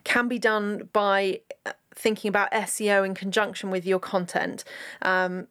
can be done by. Thinking about SEO in conjunction with your content. Um,